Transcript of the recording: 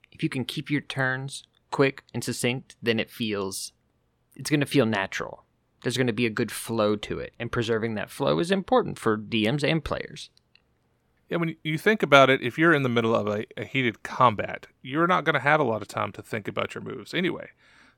if you can keep your turns quick and succinct, then it feels, it's going to feel natural there's going to be a good flow to it and preserving that flow is important for dm's and players. Yeah, when you think about it, if you're in the middle of a, a heated combat, you're not going to have a lot of time to think about your moves anyway.